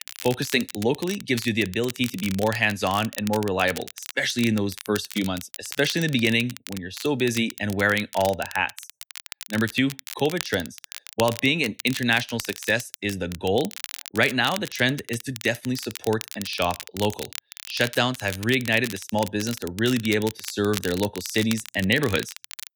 Focusing locally gives you the ability to be more hands on and more reliable, especially in those first few months, especially in the beginning when you're so busy and wearing all the hats. Number two, COVID trends. While being an international success is the goal, right now the trend is to definitely support and shop local. Shutdowns have reignited the small business to really be able to serve their local cities and neighborhoods.